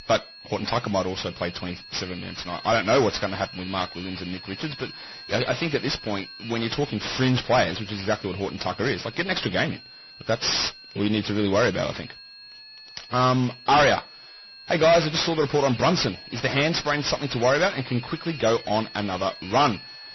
But Horton Tucker might also play 27 minutes a night. I don't know what's going to happen with Mark Williams and Nick Richards. But I think at this point, when you're talking fringe players, which is exactly what Horton Tucker is, like, get an extra game in. Look, that's all you need to really worry about, I think. Um, Aria. Hey guys, I just saw the report on Brunson. Is the hand sprain something to worry about and can quickly go on another run?